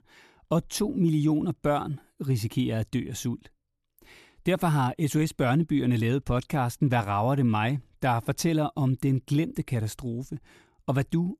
og to millioner børn risikerer at dø af sult. Derfor har SOS børnebyerne lavet podcasten Hvad rager det mig, der fortæller om den glemte katastrofe, og hvad du